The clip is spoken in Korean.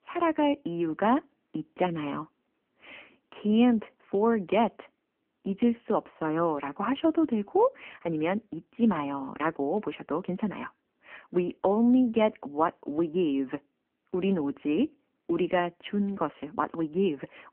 살아갈 이유가 있잖아요. (can't forget) 잊을 수 없어요 라고 하셔도 되고 아니면 잊지 마요 라고 보셔도 괜찮아요 (we only get what we give) 우리는 오직 우리가 준 것을 (what we give)